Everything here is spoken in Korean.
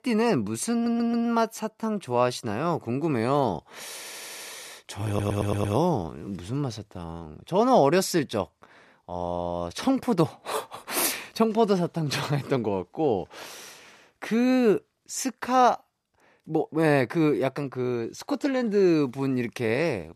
무슨 맛 사탕 좋아하시나요? 궁금해요. 저요 무슨 맛 사탕? 저는 어렸을 적어 청포도 청포도 사탕 좋아했던 것 같고 그 스카 뭐, 예, 네, 그, 약간 그, 스코틀랜드 분 이렇게